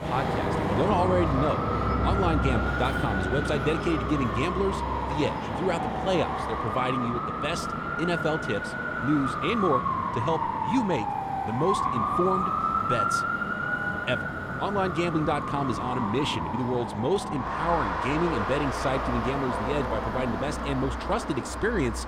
podcast. If you don't already know, OnlineGambling.com is a website dedicated to giving gamblers the edge throughout the playoffs. They're providing you with the best NFL tips, news, and more to help you make the most informed bets ever. OnlineGambling.com is on a mission to be the world's most empowering gaming and betting site, giving gamblers the edge by providing the best and most trusted experience